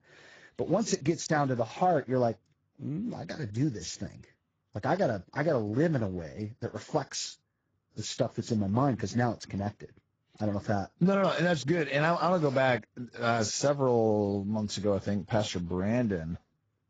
But once it gets down to the heart, you're like, mm, I gotta do this thing. Like I gotta, I gotta live in a way that reflects. The stuff that's in my mind because now it's connected. I don't know if that. No, no, no, and that's good. And I, I want to go back uh, several months ago. I think Pastor Brandon